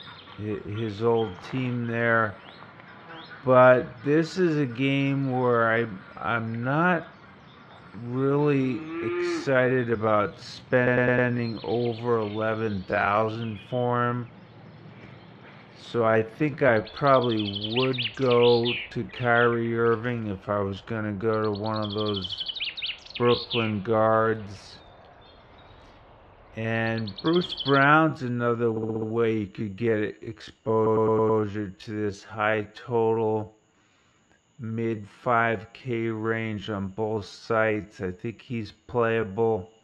his old team there. But this is a game where I, I'm not really excited about spending over eleven thousand for him. So I think I probably would go to Kyrie Irving if I was going to go to one of those Brooklyn guards. And Bruce Brown's another way you could get exposure to this high total. Mid five k range on both sites. I think he's playable.